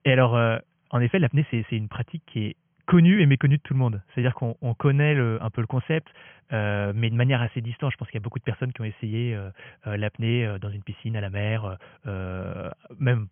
Et alors, euh, en effet, l'apnée c'est, c'est une pratique qui est connue et méconnue de tout le monde. C'est-à-dire qu'on on connaît le, un peu le concept, euh, mais de manière assez distante. Je pense qu'il y a beaucoup de personnes qui ont essayé euh, l'apnée dans une piscine, à la mer, euh, même